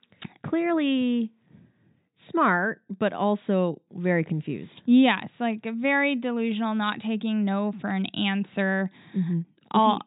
mm-hmm. clearly smart but also very confused yes like very delusional not taking no for an answer mm-hmm. was all,